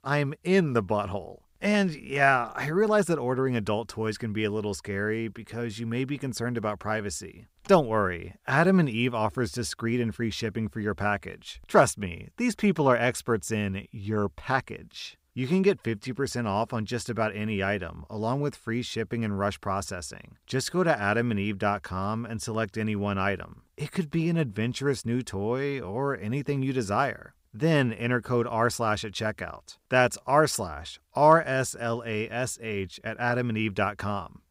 i'm in the butthole and yeah, I realize that ordering adult toys can be a little scary because you may be concerned about privacy. Don't worry, Adam and Eve offers discreet and free shipping for your package. Trust me, these people are experts in your package. You can get 50% off on just about any item, along with free shipping and rush processing. Just go to adamandeve.com and select any one item. It could be an adventurous new toy or anything you desire. Then enter code R slash at checkout. That's R slash, R S L A S H, at adamandeve.com.